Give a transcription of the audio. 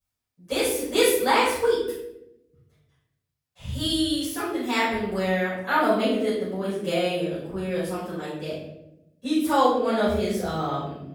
this this last week he something happened where I don't know, maybe the, the boy's gay or queer or something like that. He told one of his um